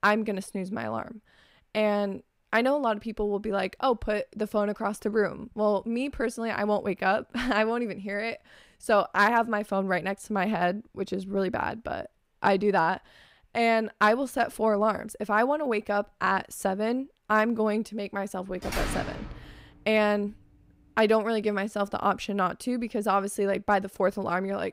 I'm going to snooze my alarm. And i know a lot of people will be like oh put the phone across the room well me personally i won't wake up i won't even hear it so i have my phone right next to my head which is really bad but i do that and i will set four alarms if i want to wake up at seven i'm going to make myself wake up at seven and i don't really give myself the option not to because obviously like by the fourth alarm you're